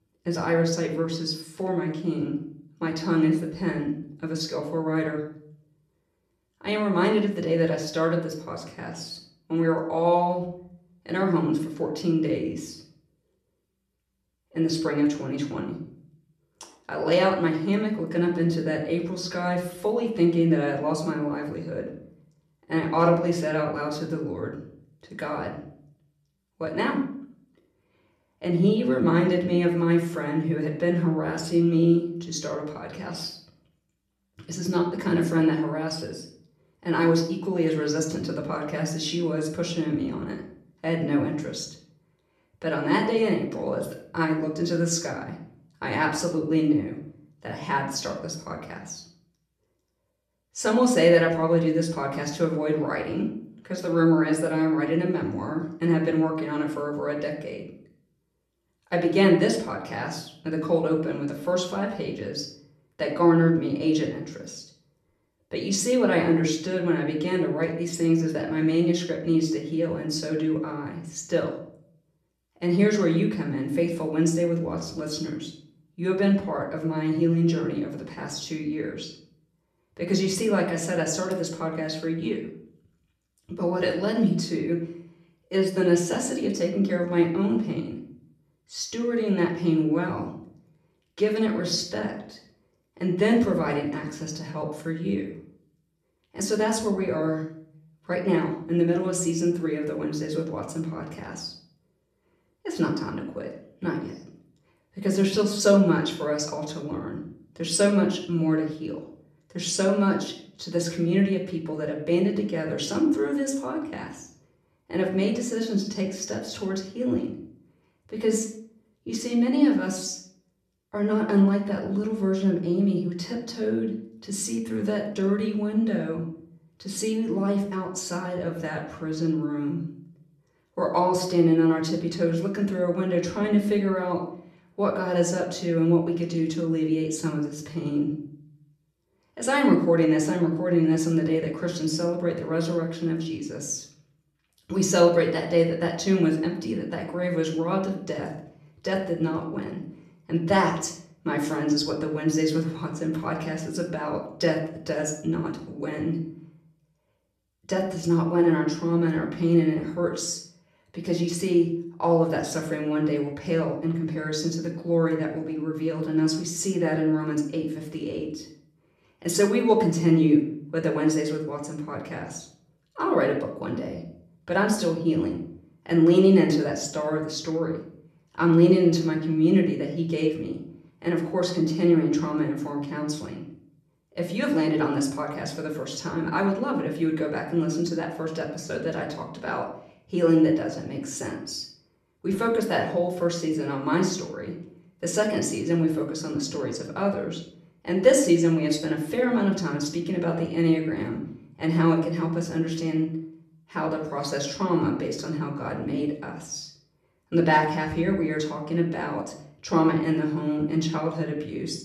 as I recite verses for my king. My tongue is the pen of a skillful writer. I am reminded of the day that I started this podcast when we were all in our homes for 14 days in the spring of 2020. I lay out in my hammock looking up into that April sky, fully thinking that I had lost my livelihood. And I audibly said out loud to the Lord, to God, What now? And he reminded me of my friend who had been harassing me to start a podcast. This is not the kind of friend that harasses. And I was equally as resistant to the podcast as she was pushing me on it. I had no interest. But on that day in April, as I looked into the sky, I absolutely knew that I had to start this podcast. Some will say that I probably do this podcast to avoid writing, because the rumor is that I am writing a memoir and have been working on it for over a decade. I began this podcast in the cold open with the first five pages that garnered me agent interest. But you see, what I understood when I began to write these things is that my manuscript needs to heal, and so do I still. And here's where you come in, faithful Wednesday with Watson listeners. You have been part of my healing journey over the past two years. Because you see, like I said, I started this podcast for you. But what it led me to is the necessity of taking care of my own pain, stewarding that pain well, giving it respect, and then providing access to help for you. And so that's where we are right now in the middle of season three of the Wednesdays with Watson podcast. It's not time to quit, not yet. Because there's still so much for us all to learn. There's so much more to heal. There's so much to this community of people that have banded together, some through this podcast, and have made decisions to take steps towards healing. Because you see, many of us are not unlike that little version of Amy who tiptoed to see through that dirty window to see life outside of that prison room. We're all standing on our tippy toes, looking through a window, trying to figure out. What God is up to and what we could do to alleviate some of this pain. As I am recording this, I'm recording this on the day that Christians celebrate the resurrection of Jesus. We celebrate that day that that tomb was empty, that that grave was robbed of death. Death did not win. And that, my friends, is what the Wednesdays with Watson podcast is about. Death does not win. Death does not win in our trauma and our pain, and it hurts because you see, all of that suffering one day will pale in comparison to the glory that will be revealed and as we see that in Romans 8:58. And so we will continue with the Wednesdays with Watson podcast. I'll write a book one day, but I'm still healing and leaning into that star of the story. I'm leaning into my community that he gave me and of course continuing trauma informed counseling. If you have landed on this podcast for the first time, I would love it if you would go back and listen to that first episode that I talked about, healing that doesn't make sense. We focus that whole first season on my story. The second season, we focus on the stories of others. And this season, we have spent a fair amount of time speaking about the Enneagram and how it can help us understand how to process trauma based on how God made us. In the back half here, we are talking about trauma in the home and childhood abuse